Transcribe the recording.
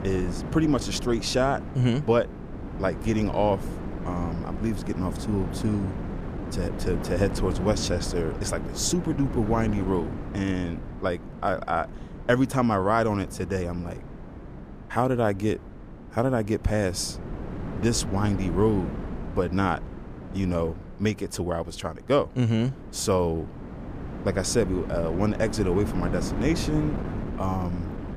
is pretty much a straight shot mm-hmm. but like getting off um i believe it's getting off two oh two to to head towards westchester it's like the super duper windy road and like i i every time i ride on it today i'm like how did i get how did I get past this windy road but not you know make it to where i was trying to go. Mm-hmm. So like i said we uh one exit away from my destination um